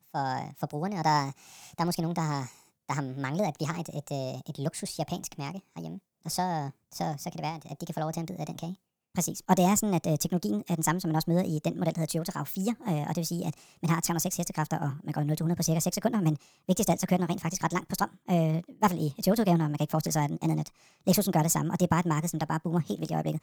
for, for brugerne. Og der, der, er måske nogen, der har, der har manglet, at vi har et, et, et, et luksus japansk mærke herhjemme. Og så, så, så, kan det være, at, at de kan få lov at tage en bid af den kage. Præcis. Og det er sådan, at øh, teknologien er den samme, som man også møder i den model, der hedder Toyota RAV4. Øh, og det vil sige, at man har 306 hestekræfter, og man går 0-100 på cirka 6 sekunder. Men vigtigst af alt, så kører den rent faktisk ret langt på strøm. Øh, I hvert fald i Toyota-udgaven, og man kan ikke forestille sig, at den andet end at Lexus'en gør det samme. Og det er bare et marked, som der bare boomer helt vildt i øjeblikket.